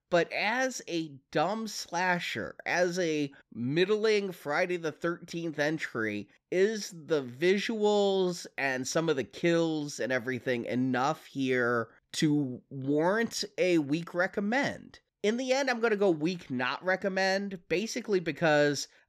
but as a dumb slasher, as a middling Friday the 13th entry, is the visuals and some of the kills and everything enough here to warrant a weak recommend? In the end I'm going to go weak not recommend basically because